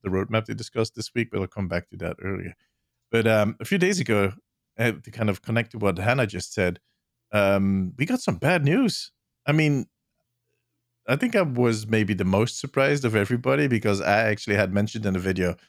the roadmap to discuss this week, but I'll we'll come back to that earlier. But um, a few days ago, uh, to kind of connect to what hannah just said um, we got some bad news i mean i think i was maybe the most surprised of everybody because i actually had mentioned in the video